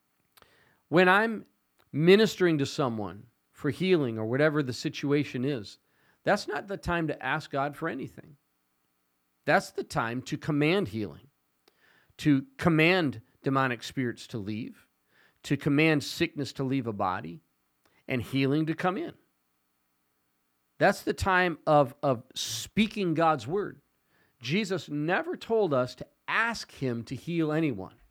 when i'm ministering to someone for healing or whatever the situation is that's not the time to ask god for anything that's the time to command healing to command Demonic spirits to leave, to command sickness to leave a body, and healing to come in. That's the time of, of speaking God's word. Jesus never told us to ask him to heal anyone,